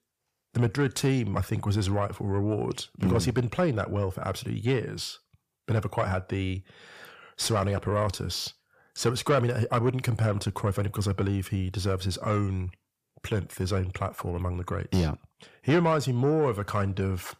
the Madrid team, I think, was his rightful reward because mm. he'd been playing that well for absolutely years, but never quite had the surrounding apparatus. So it's great. I mean, I wouldn't compare him to Croyfone because I believe he deserves his own plinth, his own platform among the greats. Yeah. He reminds me more of a kind of